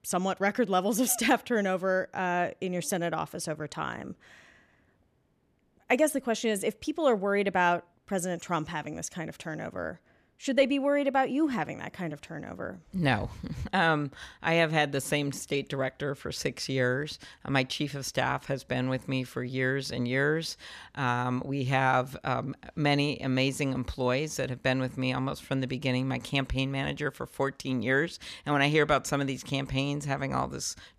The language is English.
somewhat record levels of staff turnover uh, in your Senate office over time. I guess the question is if people are worried about President Trump having this kind of turnover, should they be worried about you having that kind of turnover? No, um, I have had the same state director for six years. My chief of staff has been with me for years and years. Um, we have um, many amazing employees that have been with me almost from the beginning. My campaign manager for fourteen years. And when I hear about some of these campaigns having all this